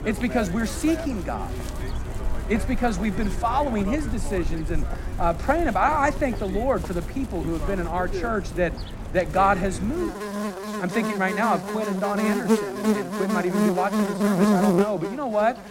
It's because we're seeking God. It's because we've been following his decisions and uh, praying about I, I thank the Lord for the people who have been in our church that, that God has moved. I'm thinking right now of Quinn and Don Anderson, and, and Quinn might even be watching the service. I don't know. But you know what?